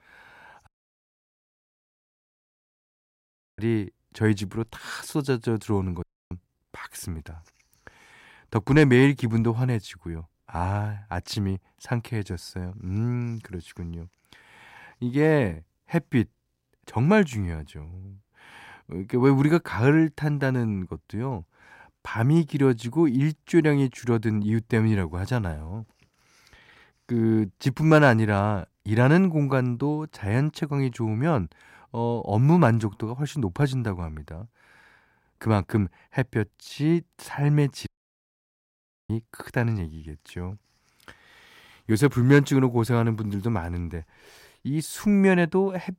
햇살이 저희 집으로 다 쏟아져 들어오는 것처럼 밝습니다.덕분에 매일 기분도 환해지고요.아 아침이 상쾌해졌어요.음 그러시군요.이게 햇빛 정말 중요하죠. 왜 우리가 가을을 탄다는 것도요. 밤이 길어지고 일조량이 줄어든 이유 때문이라고 하잖아요. 그 집뿐만 아니라 일하는 공간도 자연 채광이 좋으면 업무 만족도가 훨씬 높아진다고 합니다. 그만큼 햇볕이 삶의 질에 영향이 크다는 얘기겠죠. 요새 불면증으로 고생하는 분들도 많은데 이 숙면에도